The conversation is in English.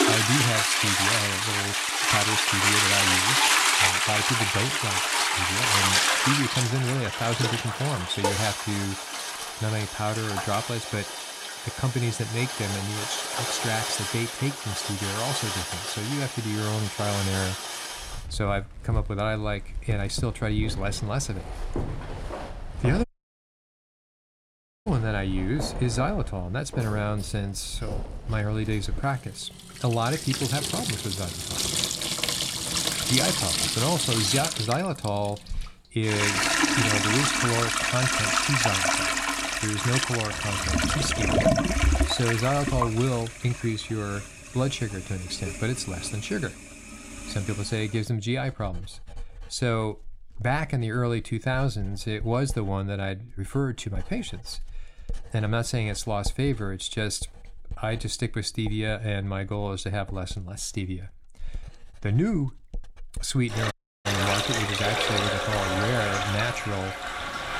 I do have stevia. I have a little powder stevia that I use. A lot of people don't like stevia and stevia comes in really a thousand different forms. So you have to not only powder or droplets, but the companies that make them and the extracts that they take from stevia are also different. So you have to do your own trial and error. So I've come up with what I like and I still try to use less and less of it. The other one that I use is xylitol and that's been around since oh, my early days of practice. A lot of people have problems with xylitol. GI problems. And also xylitol is, you know, there is caloric content to xylitol. There is no caloric content to stevia. So xylitol will increase your blood sugar to an extent, but it's less than sugar. Some people say it gives them GI problems. So Back in the early 2000s, it was the one that I'd referred to my patients. And I'm not saying it's lost favor, it's just I just stick with stevia and my goal is to have less and less stevia. The new sweetener on the market, which is actually what they call a rare natural